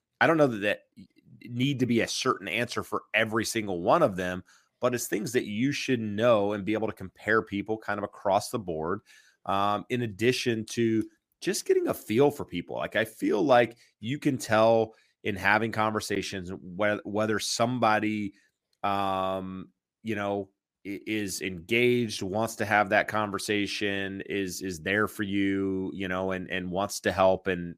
I don't know that, that need to be a certain answer for every single one of them, but it's things that you should know and be able to compare people kind of across the board, um, in addition to just getting a feel for people. Like, I feel like you can tell in having conversations whether, whether somebody, um, you know, is engaged, wants to have that conversation, is is there for you, you know, and and wants to help and